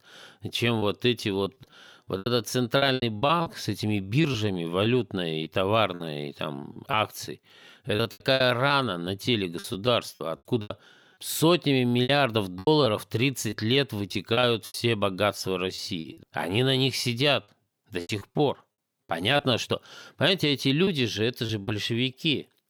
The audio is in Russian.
чем вот эти вот... Вот этот центральный банк с этими биржами валютной и товарной и там, акций, это такая рана на теле государства, откуда сотнями миллиардов долларов 30 лет вытекают все богатства России. Они на них сидят до сих пор. Понятно, что... Понимаете, эти люди же, это же большевики,